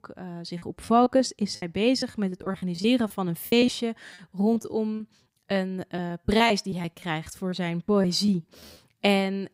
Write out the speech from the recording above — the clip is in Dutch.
uh, zich op focust, is zij bezig met het organiseren van een feestje rondom een uh, prijs die hij krijgt voor zijn poëzie. En